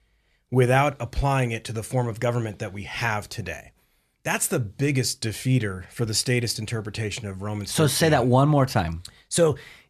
Without applying it to the form of government that we have today. That's the biggest defeater for the statist interpretation of Romans so 13. So say that one more time. So